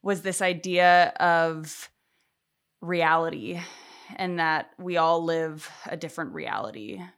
was this idea of reality and that we all live a different reality